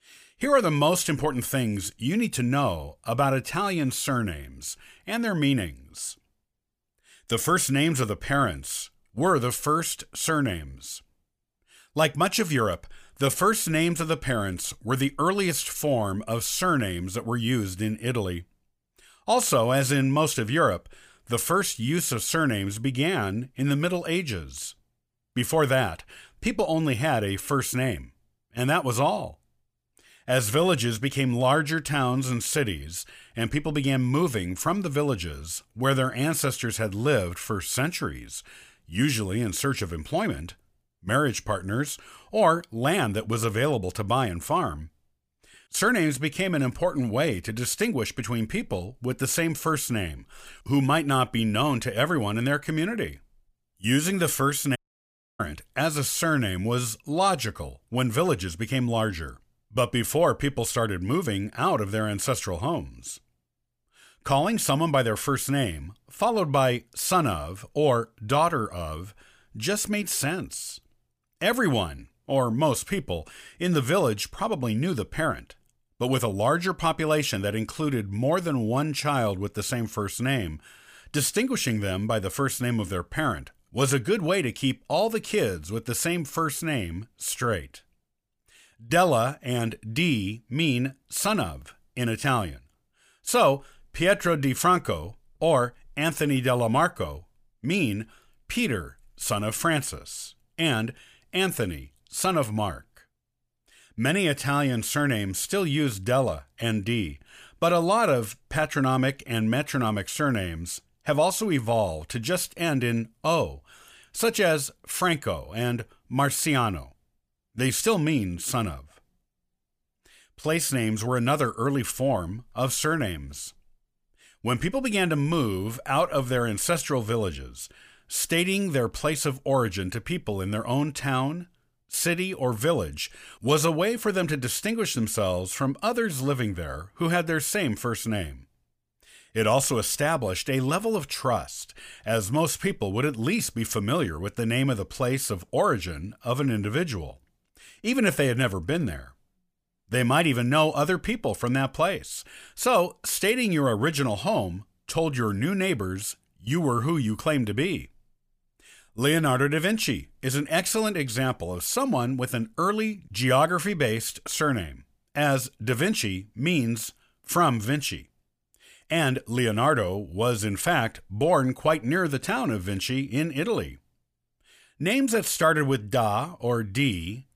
Here are the most important things you need to know about Italian surnames and their meanings. The first names of the parents were the first surnames. Like much of Europe, the first names of the parents were the earliest form of surnames that were used in Italy. Also, as in most of Europe, the first use of surnames began in the Middle Ages. Before that, people only had a first name, and that was all. As villages became larger towns and cities, and people began moving from the villages where their ancestors had lived for centuries, usually in search of employment, Marriage partners, or land that was available to buy and farm. Surnames became an important way to distinguish between people with the same first name who might not be known to everyone in their community. Using the first name parent as a surname was logical when villages became larger, but before people started moving out of their ancestral homes. Calling someone by their first name, followed by son of or daughter of, just made sense. Everyone, or most people, in the village probably knew the parent, but with a larger population that included more than one child with the same first name, distinguishing them by the first name of their parent was a good way to keep all the kids with the same first name straight. Della and D mean son of in Italian, so Pietro di Franco or Anthony della Marco mean Peter, son of Francis, and Anthony, son of Mark, many Italian surnames still use della and D, but a lot of patronymic and metronomic surnames have also evolved to just end in o such as Franco and Marciano. They still mean son of place names were another early form of surnames when people began to move out of their ancestral villages. Stating their place of origin to people in their own town, city, or village was a way for them to distinguish themselves from others living there who had their same first name. It also established a level of trust, as most people would at least be familiar with the name of the place of origin of an individual, even if they had never been there. They might even know other people from that place, so, stating your original home told your new neighbors you were who you claimed to be. Leonardo da Vinci is an excellent example of someone with an early geography-based surname, as da Vinci means from Vinci. And Leonardo was, in fact, born quite near the town of Vinci in Italy. Names that started with da or di